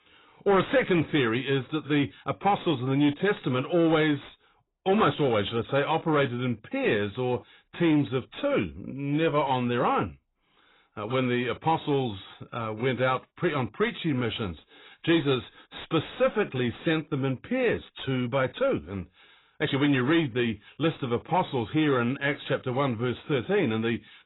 Or a second theory is that the apostles of the New Testament always, almost always, should I say, operated in pairs or teams of two, never on their own. Uh, when the apostles uh, went out pre- on preaching missions jesus specifically sent them in pairs two by two and actually when you read the list of apostles here in acts chapter 1 verse 13 and the,